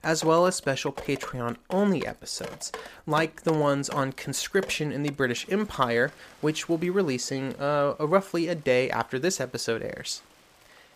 as well as special patreon-only episodes like the ones on conscription in the british empire which will be releasing uh, roughly a day after this episode airs